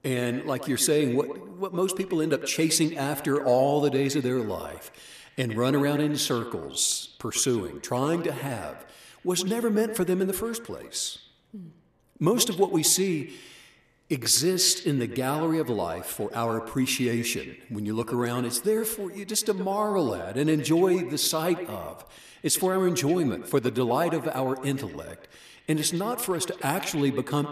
And, like you're saying, what, what most people end up chasing after all the days of their life and run around in circles pursuing, trying to have, was never meant for them in the first place. Mm. Most of what we see exists in the gallery of life for our appreciation. When you look around, it's there for you just to marvel at and enjoy the sight of. It's for our enjoyment, for the delight of our intellect. And it's not for us to actually become